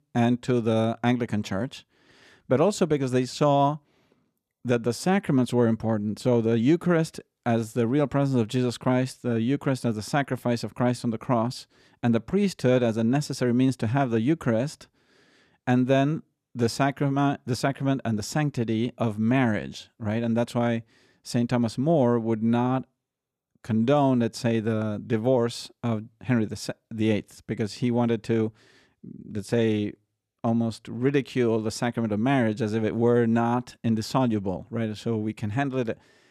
and to the Anglican Church but also because they saw, that the sacraments were important, so the Eucharist as the real presence of Jesus Christ, the Eucharist as the sacrifice of Christ on the cross, and the priesthood as a necessary means to have the Eucharist, and then the sacrament, the sacrament and the sanctity of marriage, right? And that's why Saint Thomas More would not condone, let's say, the divorce of Henry the Eighth, because he wanted to, let's say. Almost ridicule the sacrament of marriage as if it were not indissoluble, right? So we can handle it